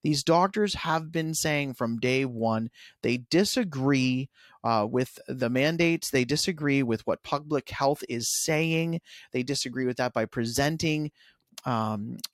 These doctors have been saying from day one they disagree uh, with the mandates. They disagree with what public health is saying. They disagree with that by presenting. Um,